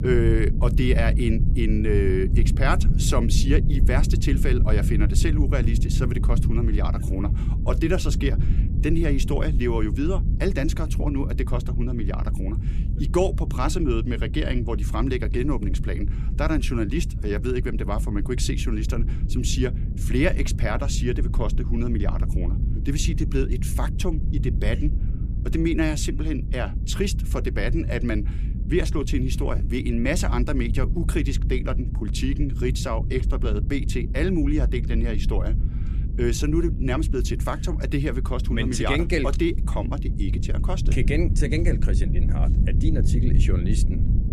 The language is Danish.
øh, og det er en, en øh, ekspert, som siger, i værste tilfælde, og jeg finder det selv urealistisk, så vil det koste 100 milliarder kroner. Og det, der så sker den her historie lever jo videre. Alle danskere tror nu, at det koster 100 milliarder kroner. I går på pressemødet med regeringen, hvor de fremlægger genåbningsplanen, der er der en journalist, og jeg ved ikke, hvem det var, for man kunne ikke se journalisterne, som siger, at flere eksperter siger, at det vil koste 100 milliarder kroner. Det vil sige, at det er blevet et faktum i debatten. Og det mener jeg simpelthen er trist for debatten, at man ved at slå til en historie, ved en masse andre medier, ukritisk deler den, politikken, Ritzau, Ekstrabladet, BT, alle mulige har delt den her historie. Så nu er det nærmest blevet til et faktum, at det her vil koste 100 Men milliarder, gengæld, og det kommer det ikke til at koste. Til gen, til gengæld, Christian Lindhardt, at din artikel i Journalisten